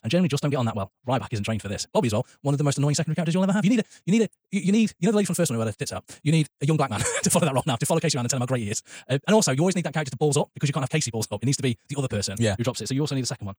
and generally just don't get on that well. Ryback isn't trained for this. Bobby, as well, one of the most annoying secondary characters you'll ever have. You need a, you need a, you, you need, you know, the lady from the first one who had a tits out. You need a young black man to follow that role now, to follow Casey around and tell him how great he is. Uh, and also, you always need that character to balls up because you can't have Casey balls up. It needs to be the other person yeah, who drops it. So you also need a second one.